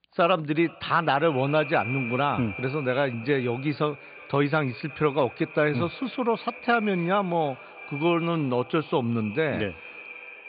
사람들이 다 나를 원하지 않는구나. 음. 그래서 내가 이제 여기서 더 이상 있을 필요가 없겠다 해서 음. 스스로 사퇴하면야 뭐 그거는 어쩔 수 없는데.